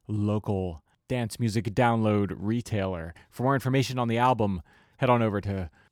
local dance music download retailer. For more information on the album, head on over to